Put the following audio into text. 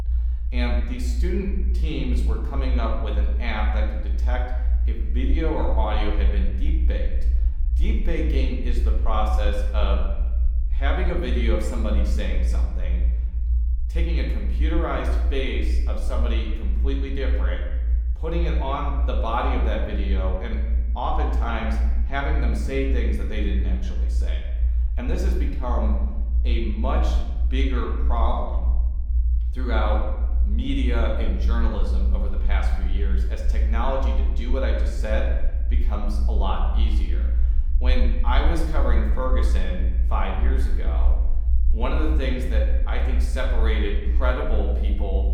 and these student teams were coming up with an app that could detect if video or audio had been deep baked. Deep baking is the process of having a video of somebody saying something. Taking a computerized face of somebody completely different, putting it on the body of that video, and oftentimes having them say things that they didn't actually say. And this has become a much bigger problem throughout media and journalism over the past few years as technology to do what I just said becomes a lot easier. When I was covering Ferguson five years ago, one of the things that I think separated credible people